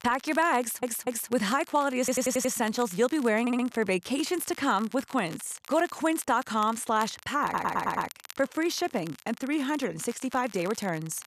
Pack your bags with high-quality essentials you'll be wearing for vacations to come with Quince. Go to quince.com/pack for free shipping and three hundred and sixty-five day returns.